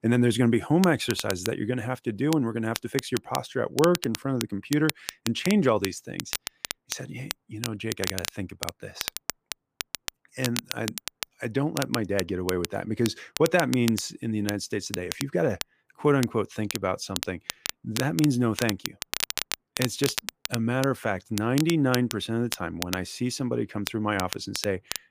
And then there's going to be home exercises that you're going to have to do. And we're going to have to fix your posture at work in front of the computer and change all these things. He said, Yeah, you know, Jake, I got to think about this. And I, I don't let my dad get away with that because what that means in the United States today, if you've got to quote unquote think about something, that means no thank you. It's just a matter of fact, 99% of the time when I see somebody come through my office and say,